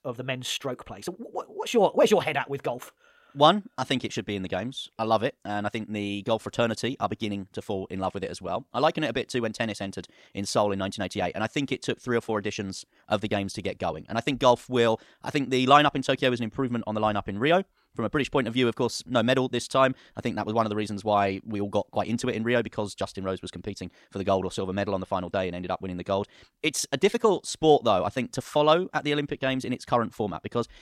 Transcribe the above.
of the men's stroke play. So, what's your, where's your head at with golf? One, I think it should be in the games. I love it, and I think the golf fraternity are beginning to fall in love with it as well. I liken it a bit to when tennis entered in Seoul in 1988, and I think it took three or four editions. Of the games to get going. And I think golf will. I think the lineup in Tokyo is an improvement on the lineup in Rio. From a British point of view, of course, no medal this time. I think that was one of the reasons why we all got quite into it in Rio because Justin Rose was competing for the gold or silver medal on the final day and ended up winning the gold. It's a difficult sport, though, I think, to follow at the Olympic Games in its current format because